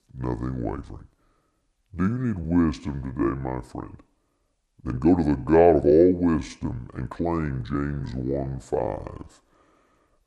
nothing wavering. Do you need wisdom today, my friend? Then go to the God of all wisdom and claim James 1.5.